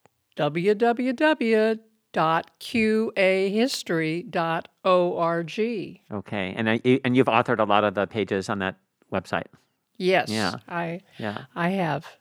www.qahistory.org. Okay, and I, and you've authored a lot of the pages on that website. Yes, yeah. I yeah. I have,